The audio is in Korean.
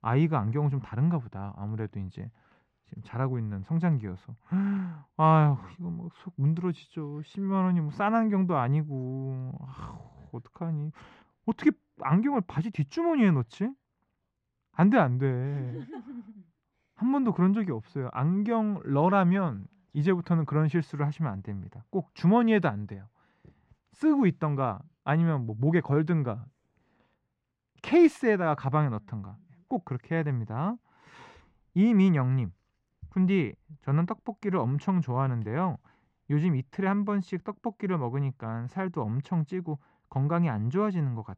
아이가 안경은 좀 다른가보다 아무래도 이제 지금 자라고 있는 성장기여서 아휴 이거 막속 문드러지죠 12만원이 뭐싼 안경도 아니고 아 어떡하니 어떻게 안경을 바지 뒷주머니에 넣지? 안 돼, 안 돼. 한 번도 그런 적이 없어요. 안경 러라면, 이제부터는 그런 실수를 하시면 안 됩니다. 꼭 주머니에도 안 돼요. 쓰고 있던가, 아니면 뭐 목에 걸든가, 케이스에다가 가방에 넣던가. 꼭 그렇게 해야 됩니다. 이민영님, 근데 저는 떡볶이를 엄청 좋아하는데요. 요즘 이틀에 한 번씩 떡볶이를 먹으니까 살도 엄청 찌고 건강이 안 좋아지는 것